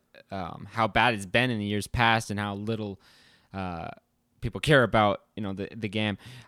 Um, how bad it's been in the years past, and how little uh, people care about you know the the game.